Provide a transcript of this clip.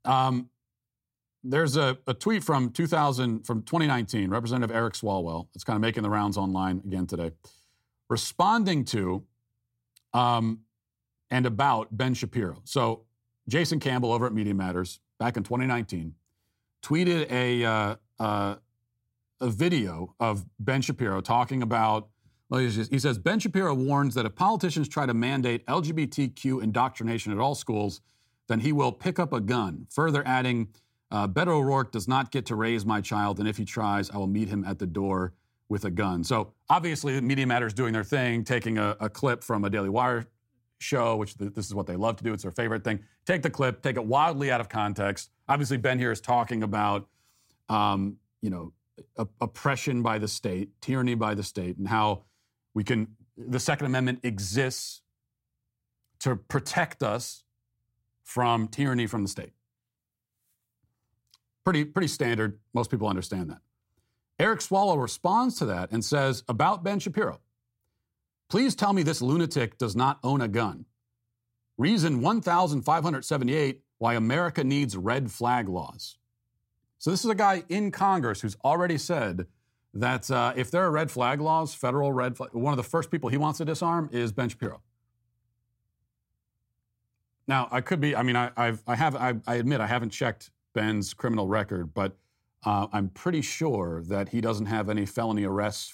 um there's a, a tweet from, 2000, from 2019, Representative Eric Swalwell. It's kind of making the rounds online again today, responding to um, and about Ben Shapiro. So Jason Campbell over at Media Matters back in 2019 tweeted a uh, uh, a video of Ben Shapiro talking about. Well, he's just, he says Ben Shapiro warns that if politicians try to mandate LGBTQ indoctrination at all schools, then he will pick up a gun. Further adding. Uh, Better O'Rourke does not get to raise my child, and if he tries, I will meet him at the door with a gun. So obviously, Media Matters is doing their thing, taking a, a clip from a Daily Wire show, which the, this is what they love to do. It's their favorite thing. Take the clip, take it wildly out of context. Obviously, Ben here is talking about, um, you know, a, oppression by the state, tyranny by the state, and how we can. The Second Amendment exists to protect us from tyranny from the state pretty pretty standard most people understand that Eric swallow responds to that and says about Ben Shapiro please tell me this lunatic does not own a gun reason 1578 why America needs red flag laws so this is a guy in Congress who's already said that uh, if there are red flag laws federal red flag, one of the first people he wants to disarm is Ben Shapiro now I could be I mean I I've, I have I, I admit I haven't checked Ben's criminal record, but uh, I'm pretty sure that he doesn't have any felony arrests